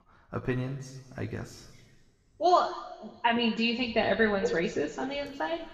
opinions, I guess. Well, I mean, do you think that everyone's racist on the inside? Mm,